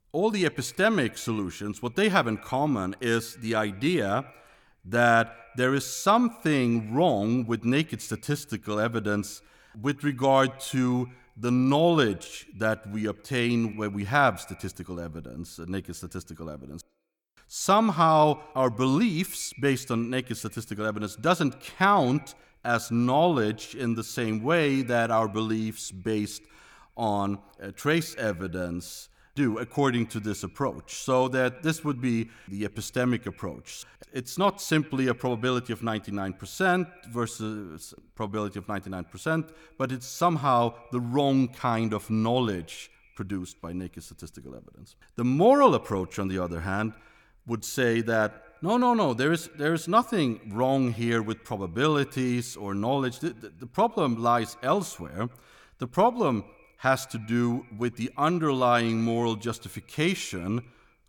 all the epistemic solutions what they have in common is the idea that there is something wrong with naked statistical evidence with regard to the knowledge that we obtain where we have statistical evidence naked statistical evidence somehow our beliefs based on naked statistical evidence doesn't count as knowledge in the same way that our beliefs based on uh, trace evidence, do according to this approach, so that this would be the epistemic approach. It's not simply a probability of 99% versus probability of 99%, but it's somehow the wrong kind of knowledge produced by naked statistical evidence. The moral approach, on the other hand, would say that no, no, no, there is there is nothing wrong here with probabilities or knowledge. The, the, the problem lies elsewhere. The problem. Has to do with the underlying moral justification